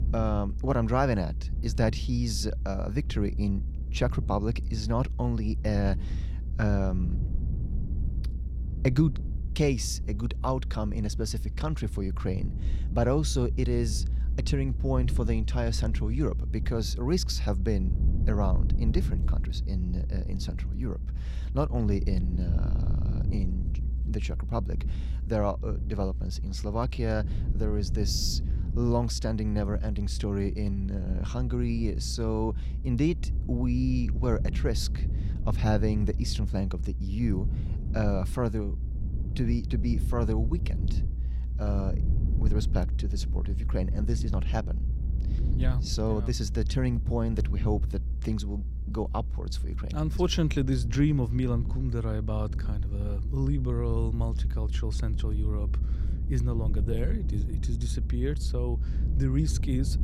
what I'm driving at is that his uh, victory in Czech Republic is not only a um, a good. Case a good outcome in a specific country for Ukraine, but also it is a turning point for the entire Central Europe because risks have been around in different countries in uh, in Central Europe, not only in uh, in the Czech Republic. There are uh, developments in Slovakia. There is this long-standing, never-ending story in uh, Hungary. So indeed, we were at risk of having the eastern flank of the EU uh, further. To be to be further weakened, uh, with respect to the support of Ukraine, and this does not happen. Yeah. So yeah. this is the turning point that we hope that things will go upwards for Ukraine. Unfortunately, this, this dream of Milan Kundera about kind of a liberal, multicultural Central Europe, is no longer there. It is it is disappeared. So the risk is